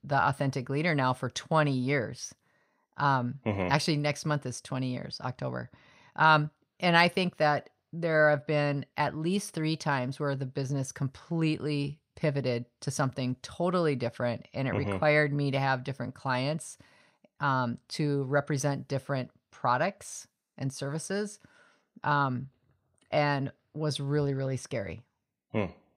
the authentic leader now for twenty years. Um, mm-hmm. actually, next month is twenty years, October. um and I think that there have been at least three times where the business completely Pivoted to something totally different. And it mm-hmm. required me to have different clients um, to represent different products and services um, and was really, really scary. Mm.